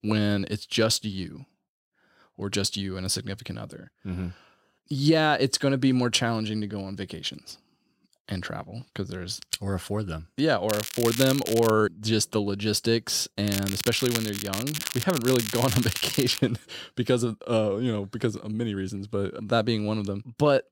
when it's just you or just you and a significant other. Mm-hmm. Yeah, it's going to be more challenging to go on vacations and travel because there's or afford them. Yeah, or afford them or just the logistics. And especially when they're young, we haven't really gone on vacation because of, uh, you know, because of many reasons, but that being one of them. But